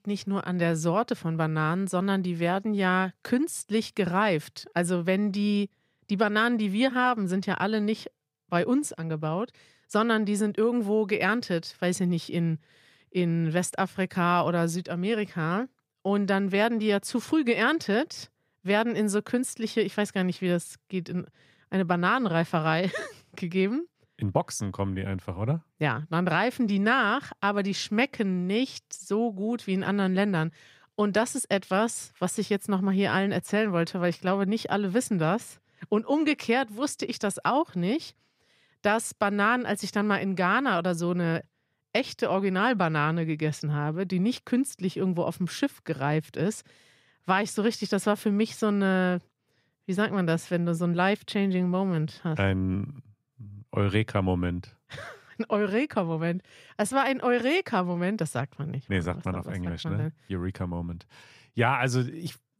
nicht nur an der Sorte von Bananen, sondern die werden ja künstlich gereift. Also, wenn die die Bananen, die wir haben, sind ja alle nicht bei uns angebaut, sondern die sind irgendwo geerntet, weiß ich nicht, in, in Westafrika oder Südamerika. Und dann werden die ja zu früh geerntet, werden in so künstliche, ich weiß gar nicht, wie das geht, in eine Bananenreiferei gegeben. In Boxen kommen die einfach, oder? Ja, dann reifen die nach, aber die schmecken nicht so gut wie in anderen Ländern. Und das ist etwas, was ich jetzt nochmal hier allen erzählen wollte, weil ich glaube, nicht alle wissen das. Und umgekehrt wusste ich das auch nicht das bananen als ich dann mal in ghana oder so eine echte originalbanane gegessen habe die nicht künstlich irgendwo auf dem schiff gereift ist war ich so richtig das war für mich so eine wie sagt man das wenn du so ein life changing moment hast ein eureka moment ein eureka moment es war ein eureka moment das sagt man nicht nee was sagt man auf englisch ne eureka moment ja also ich